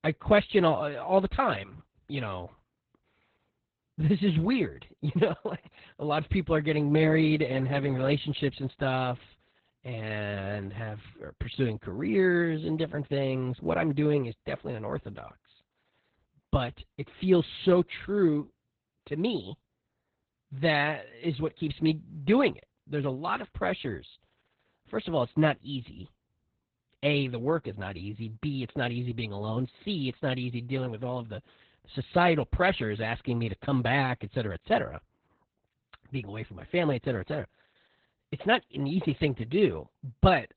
I question all, all the time, you know. This is weird. You know, like a lot of people are getting married and having relationships and stuff and have are pursuing careers and different things. What I'm doing is definitely unorthodox, but it feels so true to me that is what keeps me doing it. There's a lot of pressures. First of all, it's not easy. A, the work is not easy. B, it's not easy being alone. C, it's not easy dealing with all of the societal pressures asking me to come back, et cetera, et cetera. being away from my family, et cetera, et cetera. It's not an easy thing to do, but